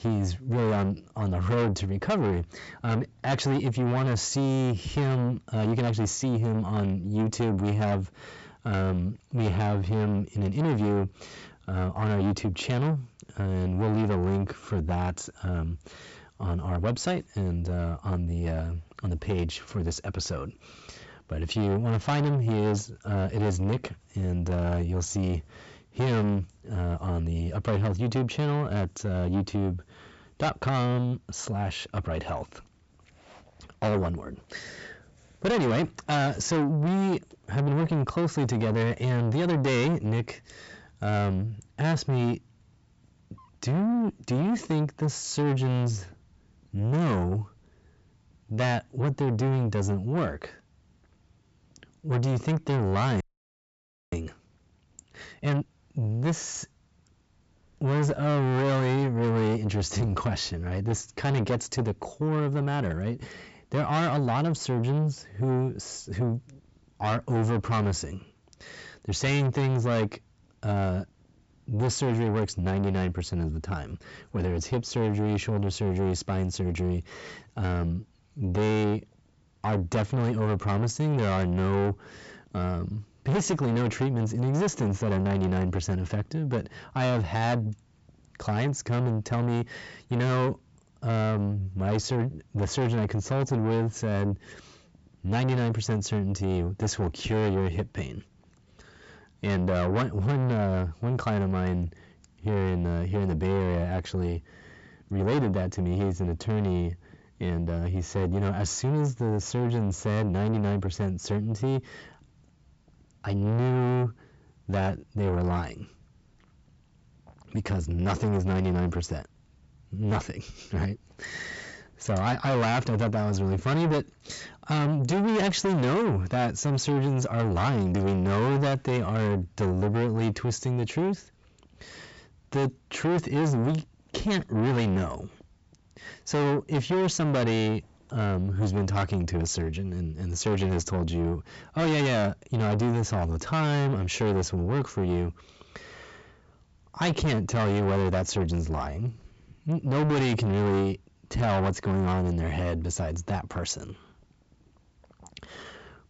He's really on, on the road to recovery. Um, actually, if you want to see him, uh, you can actually see him on YouTube. We have, um, we have him in an interview uh, on our YouTube channel and we'll leave a link for that um, on our website and uh, on the uh, on the page for this episode but if you want to find him he is uh, it is nick and uh, you'll see him uh, on the upright health youtube channel at uh, youtube.com slash uprighthealth all one word but anyway uh, so we have been working closely together and the other day nick um, asked me do do you think the surgeons know that what they're doing doesn't work, or do you think they're lying? And this was a really really interesting question, right? This kind of gets to the core of the matter, right? There are a lot of surgeons who who are overpromising. They're saying things like. Uh, this surgery works 99% of the time whether it's hip surgery shoulder surgery spine surgery um, they are definitely over promising there are no um, basically no treatments in existence that are 99% effective but i have had clients come and tell me you know um, my sur- the surgeon i consulted with said 99% certainty this will cure your hip pain and uh, one, one, uh, one client of mine here in, uh, here in the Bay Area actually related that to me. He's an attorney, and uh, he said, you know, as soon as the surgeon said 99% certainty, I knew that they were lying because nothing is 99%. Nothing, right? So I, I laughed. I thought that was really funny, but... Um, do we actually know that some surgeons are lying? Do we know that they are deliberately twisting the truth? The truth is, we can't really know. So, if you're somebody um, who's been talking to a surgeon and, and the surgeon has told you, oh, yeah, yeah, you know, I do this all the time, I'm sure this will work for you, I can't tell you whether that surgeon's lying. N- nobody can really tell what's going on in their head besides that person.